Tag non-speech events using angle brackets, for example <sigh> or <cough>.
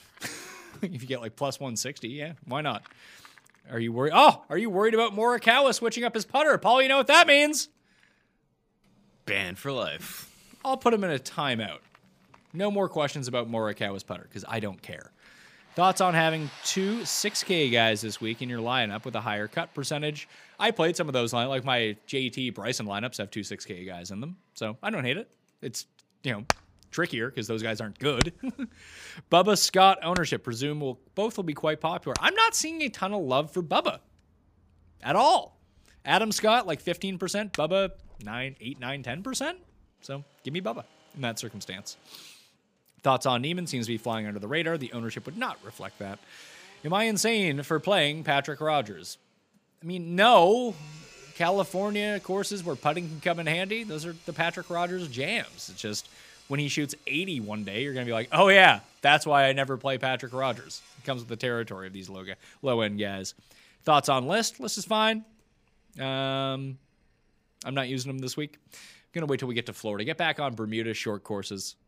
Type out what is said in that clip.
<laughs> if you get like plus 160, yeah, why not? Are you worried? Oh, are you worried about Morikawa switching up his putter? Paul, you know what that means. Banned for life. I'll put them in a timeout. No more questions about Morikawa's putter, because I don't care. Thoughts on having two 6K guys this week in your lineup with a higher cut percentage? I played some of those, line- like my JT Bryson lineups have two 6K guys in them, so I don't hate it. It's, you know, trickier, because those guys aren't good. <laughs> Bubba Scott ownership. Presume we'll, both will be quite popular. I'm not seeing a ton of love for Bubba at all. Adam Scott, like 15%. Bubba, nine, eight, nine, 10%. So, give me Bubba in that circumstance. Thoughts on Neiman seems to be flying under the radar. The ownership would not reflect that. Am I insane for playing Patrick Rogers? I mean, no. California courses where putting can come in handy, those are the Patrick Rogers jams. It's just when he shoots 80 one day, you're going to be like, oh, yeah, that's why I never play Patrick Rogers. It comes with the territory of these low, ga- low end guys. Thoughts on list? List is fine. Um, I'm not using them this week. Going to wait till we get to Florida, get back on Bermuda short courses.